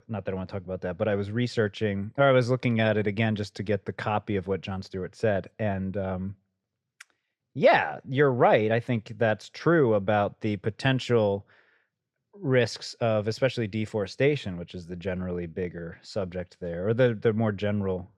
not that i want to talk about that but i was researching or i was looking at it again just to get the copy of what john stewart said and um, yeah you're right i think that's true about the potential risks of especially deforestation which is the generally bigger subject there or the, the more general